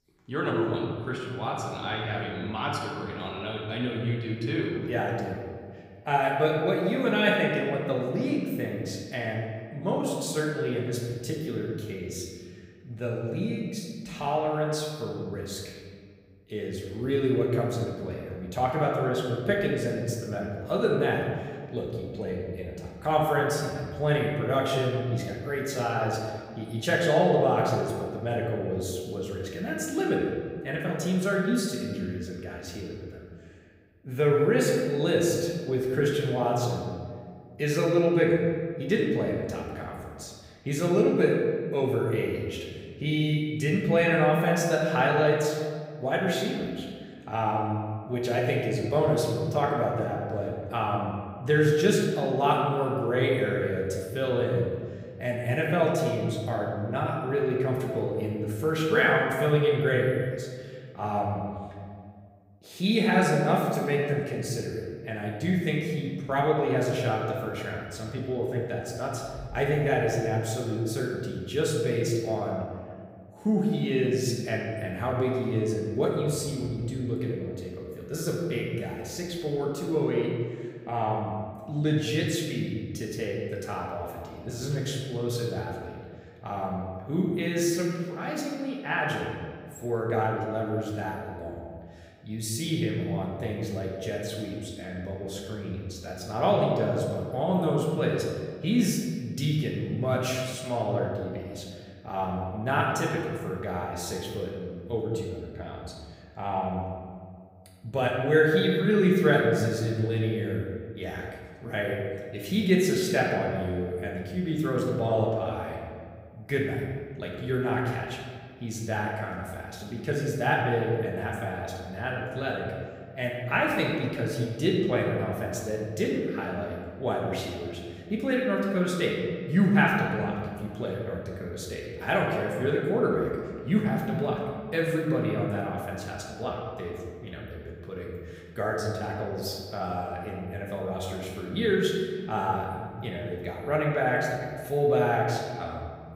your number one, Christian Watson, I have a monster grade on. And I know you do too. Yeah, I do. Uh, but what you and I think, and what the league thinks, and most certainly in this particular case, the league's tolerance for risk is really what comes into play here and we talked about the risk with Pickens and it's the medical other than that look he played in a top conference he had plenty of production he's got great size he, he checks all the boxes but the medical was was risk and that's limited NFL teams are used to injuries and guys healing with them the risk list with Christian Watson is a little bigger he didn't play in a top conference he's a little bit overaged he didn't play in an offense that highlights wide receivers um, which i think is a bonus and we'll talk about that but um, there's just a lot more gray area to fill in and nfl teams are not really comfortable in the first round filling in gray areas um, he has enough to make them consider it and I do think he probably has a shot at the first round. And some people will think that's nuts. I think that is an absolute certainty just based on who he is and, and how big he is and what you see when you do look at him on tape on the field. This is a big guy, 6'4, 208. Um, legit speed to take the top off a of D. This is an explosive athlete um, who is surprisingly agile for a guy with levers that long. You see him on things like jet sweeps and bubble screens. That's not all he does, but on those plays, he's deking much smaller DBs. Um, not typical for a guy six foot and over 200 pounds. Um, but where he really threatens is in linear yak. Right? If he gets a step on you and the QB throws the ball up high, good night. Like you're not catching him. He's that kind of fast. And because he's that big and that fast and that athletic, and I think because he did play in an offense that didn't highlight wide receivers, he played at North Dakota State. You have to block if you play at North Dakota State. I don't care if you're the quarterback. You have to block. Everybody on that offense has to block. They've, you know, they've been putting guards and tackles uh in NFL rosters for years. Uh, you know, they've got running backs, they've got fullbacks. Um,